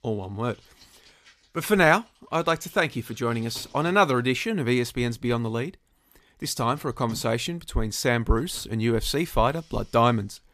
one word. But for now. I'd like to thank you for joining us on another edition of ESPN's Beyond the Lead, this time for a conversation between Sam Bruce and UFC fighter Blood Diamonds.